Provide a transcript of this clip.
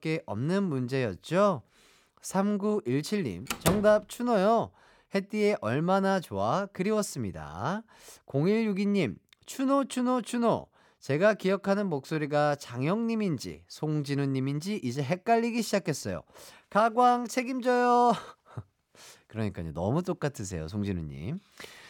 없는 문제였죠? 3917님, 정답 추노요. 햇띠에 얼마나 좋아 그리웠습니다. 0162님, 추노 추노 추노 제가 기억하는 목소리가 장영님인지 송진우님인지 이제 헷갈리기 시작했어요 가광 책임져요 그러니까요 너무 똑같으세요 송진우님